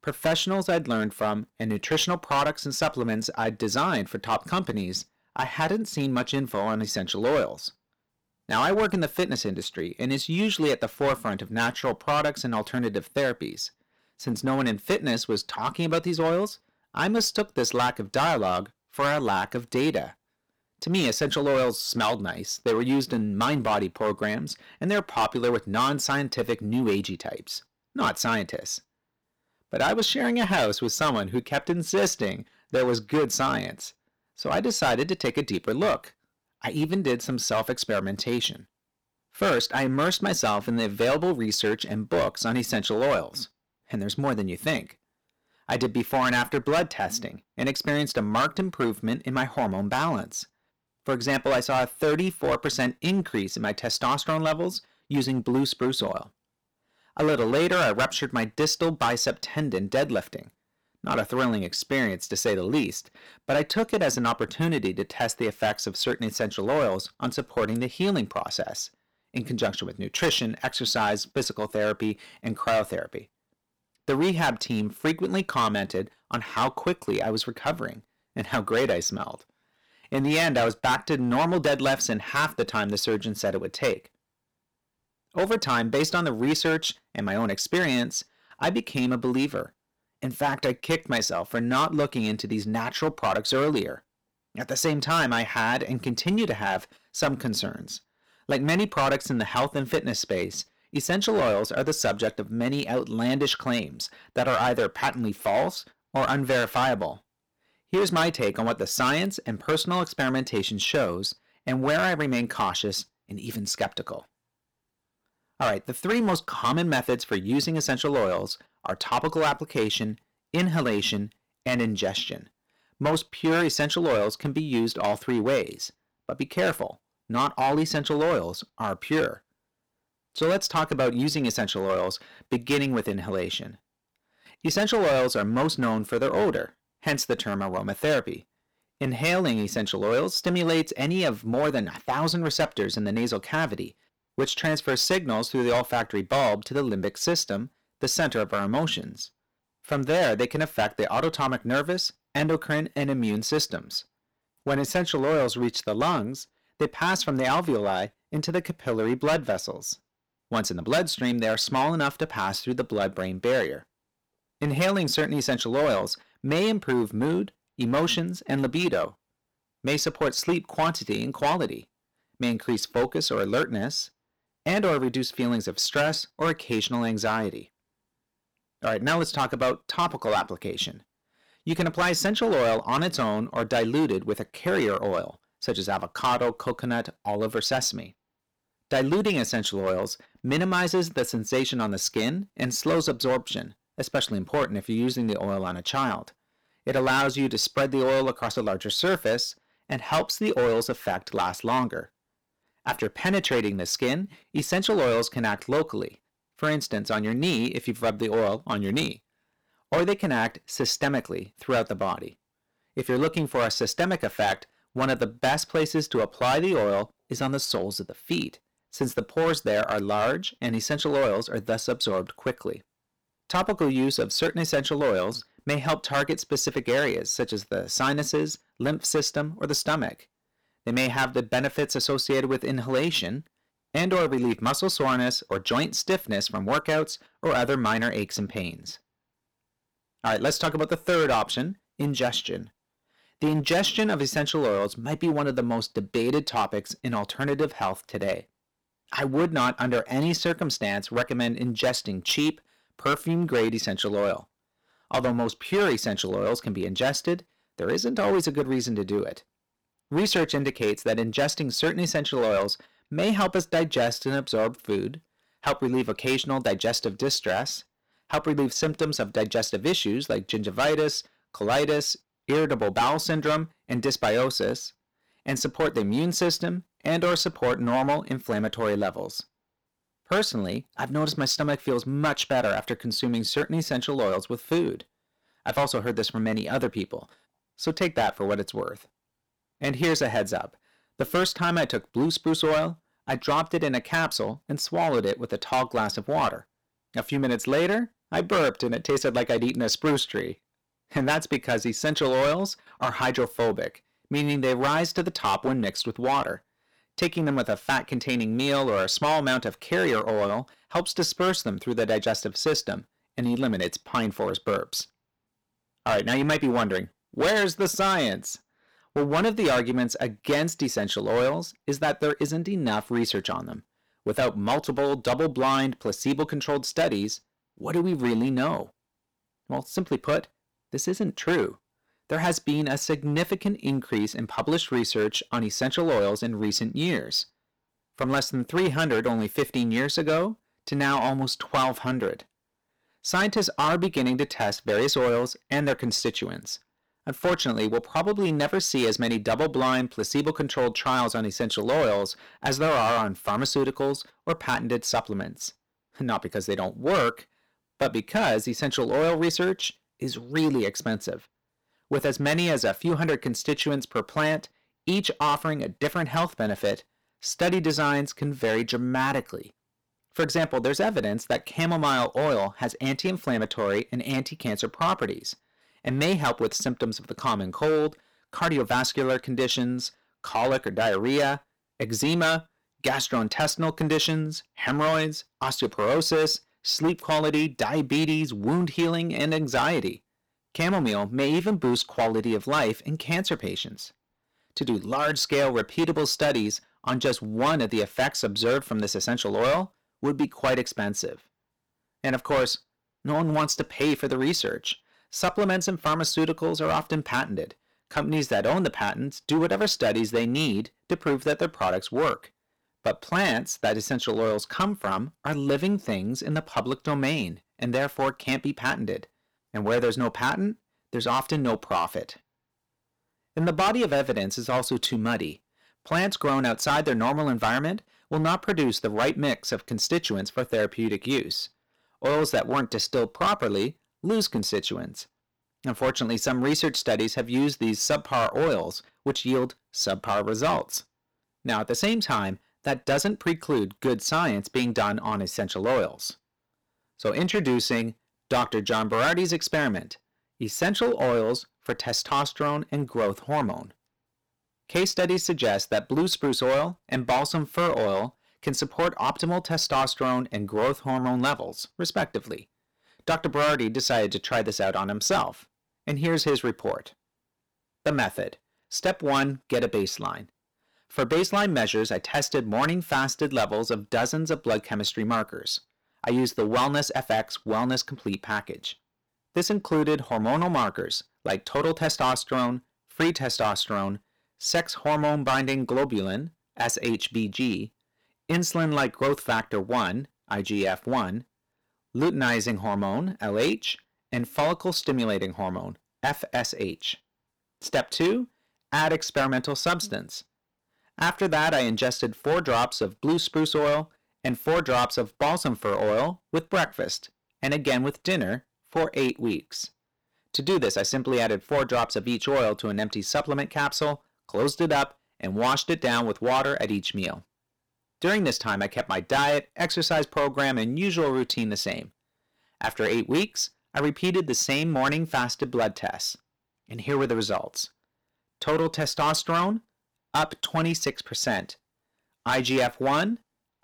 professionals I'd learned from, and nutritional products and supplements I'd designed for top companies, I hadn't seen much info on essential oils. Now, I work in the fitness industry and is usually at the forefront of natural products and alternative therapies. Since no one in fitness was talking about these oils, I mistook this lack of dialogue for a lack of data. To me, essential oils smelled nice, they were used in mind body programs, and they're popular with non scientific, new agey types, not scientists. But I was sharing a house with someone who kept insisting there was good science, so I decided to take a deeper look. I even did some self experimentation. First, I immersed myself in the available research and books on essential oils, and there's more than you think. I did before and after blood testing and experienced a marked improvement in my hormone balance. For example, I saw a 34% increase in my testosterone levels using blue spruce oil. A little later, I ruptured my distal bicep tendon deadlifting. Not a thrilling experience, to say the least, but I took it as an opportunity to test the effects of certain essential oils on supporting the healing process, in conjunction with nutrition, exercise, physical therapy, and cryotherapy. The rehab team frequently commented on how quickly I was recovering and how great I smelled. In the end, I was back to normal deadlifts in half the time the surgeon said it would take. Over time, based on the research and my own experience, I became a believer. In fact, I kicked myself for not looking into these natural products earlier. At the same time, I had and continue to have some concerns. Like many products in the health and fitness space, essential oils are the subject of many outlandish claims that are either patently false or unverifiable. Here's my take on what the science and personal experimentation shows and where I remain cautious and even skeptical. Alright, the three most common methods for using essential oils are topical application, inhalation, and ingestion. Most pure essential oils can be used all three ways, but be careful, not all essential oils are pure. So let's talk about using essential oils beginning with inhalation. Essential oils are most known for their odor. Hence the term aromatherapy. Inhaling essential oils stimulates any of more than a thousand receptors in the nasal cavity, which transfer signals through the olfactory bulb to the limbic system, the center of our emotions. From there, they can affect the autonomic nervous, endocrine, and immune systems. When essential oils reach the lungs, they pass from the alveoli into the capillary blood vessels. Once in the bloodstream, they are small enough to pass through the blood-brain barrier. Inhaling certain essential oils may improve mood emotions and libido may support sleep quantity and quality may increase focus or alertness and or reduce feelings of stress or occasional anxiety all right now let's talk about topical application you can apply essential oil on its own or diluted with a carrier oil such as avocado coconut olive or sesame diluting essential oils minimizes the sensation on the skin and slows absorption Especially important if you're using the oil on a child. It allows you to spread the oil across a larger surface and helps the oil's effect last longer. After penetrating the skin, essential oils can act locally, for instance, on your knee if you've rubbed the oil on your knee, or they can act systemically throughout the body. If you're looking for a systemic effect, one of the best places to apply the oil is on the soles of the feet, since the pores there are large and essential oils are thus absorbed quickly. Topical use of certain essential oils may help target specific areas such as the sinuses, lymph system, or the stomach. They may have the benefits associated with inhalation and or relieve muscle soreness or joint stiffness from workouts or other minor aches and pains. All right, let's talk about the third option, ingestion. The ingestion of essential oils might be one of the most debated topics in alternative health today. I would not under any circumstance recommend ingesting cheap perfume grade essential oil although most pure essential oils can be ingested there isn't always a good reason to do it research indicates that ingesting certain essential oils may help us digest and absorb food help relieve occasional digestive distress help relieve symptoms of digestive issues like gingivitis colitis irritable bowel syndrome and dysbiosis and support the immune system and or support normal inflammatory levels Personally, I've noticed my stomach feels much better after consuming certain essential oils with food. I've also heard this from many other people, so take that for what it's worth. And here's a heads up the first time I took blue spruce oil, I dropped it in a capsule and swallowed it with a tall glass of water. A few minutes later, I burped and it tasted like I'd eaten a spruce tree. And that's because essential oils are hydrophobic, meaning they rise to the top when mixed with water. Taking them with a fat containing meal or a small amount of carrier oil helps disperse them through the digestive system and eliminates pine forest burps. All right, now you might be wondering where's the science? Well, one of the arguments against essential oils is that there isn't enough research on them. Without multiple double blind, placebo controlled studies, what do we really know? Well, simply put, this isn't true. There has been a significant increase in published research on essential oils in recent years, from less than 300 only 15 years ago to now almost 1,200. Scientists are beginning to test various oils and their constituents. Unfortunately, we'll probably never see as many double blind, placebo controlled trials on essential oils as there are on pharmaceuticals or patented supplements. Not because they don't work, but because essential oil research is really expensive. With as many as a few hundred constituents per plant, each offering a different health benefit, study designs can vary dramatically. For example, there's evidence that chamomile oil has anti inflammatory and anti cancer properties and may help with symptoms of the common cold, cardiovascular conditions, colic or diarrhea, eczema, gastrointestinal conditions, hemorrhoids, osteoporosis, sleep quality, diabetes, wound healing, and anxiety. Chamomile may even boost quality of life in cancer patients. To do large scale, repeatable studies on just one of the effects observed from this essential oil would be quite expensive. And of course, no one wants to pay for the research. Supplements and pharmaceuticals are often patented. Companies that own the patents do whatever studies they need to prove that their products work. But plants that essential oils come from are living things in the public domain and therefore can't be patented. And where there's no patent, there's often no profit. And the body of evidence is also too muddy. Plants grown outside their normal environment will not produce the right mix of constituents for therapeutic use. Oils that weren't distilled properly lose constituents. Unfortunately, some research studies have used these subpar oils, which yield subpar results. Now, at the same time, that doesn't preclude good science being done on essential oils. So, introducing Dr. John Berardi's experiment Essential Oils for Testosterone and Growth Hormone. Case studies suggest that blue spruce oil and balsam fir oil can support optimal testosterone and growth hormone levels, respectively. Dr. Berardi decided to try this out on himself. And here's his report The Method Step 1 Get a Baseline. For baseline measures, I tested morning fasted levels of dozens of blood chemistry markers i used the wellness fx wellness complete package this included hormonal markers like total testosterone free testosterone sex hormone binding globulin shbg insulin-like growth factor 1 igf-1 luteinizing hormone lh and follicle stimulating hormone fsh step 2 add experimental substance after that i ingested four drops of blue spruce oil and four drops of balsam fir oil with breakfast and again with dinner for eight weeks. To do this, I simply added four drops of each oil to an empty supplement capsule, closed it up, and washed it down with water at each meal. During this time, I kept my diet, exercise program, and usual routine the same. After eight weeks, I repeated the same morning fasted blood tests. And here were the results total testosterone up 26%. IGF 1.